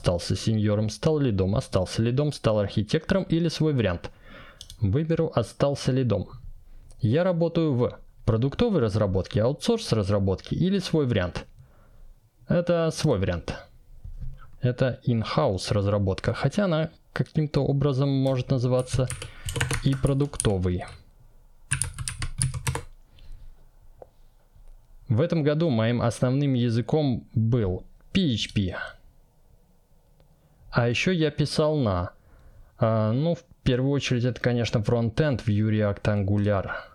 сеньором, стал лидом, остался лидом, стал архитектором или свой вариант? Выберу остался лидом. Я работаю в продуктовой разработке, аутсорс разработке или свой вариант? Это свой вариант. Это in-house разработка, хотя она каким-то образом может называться и продуктовый. В этом году моим основным языком был PHP. А еще я писал на... А, ну, в первую очередь это, конечно, фронтенд в актангуляр